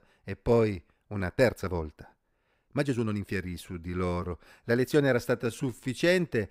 e poi una terza volta ma Gesù non infierì su di loro la lezione era stata sufficiente